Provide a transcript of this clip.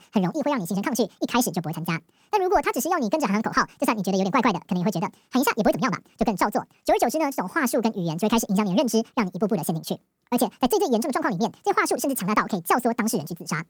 ，很容易会让你形成抗拒，一开始就不会参加。但如果他只是要你跟着喊喊口号，就算你觉得有点怪怪的，可能也会觉得喊一下也不会怎么样吧，就更照做。久而久之呢，这种话术跟语言就会开始影响你的认知，让你一步步的陷进去。而且在最最严重的状况里面，这些话术甚至强大到可以教唆当事人去自杀。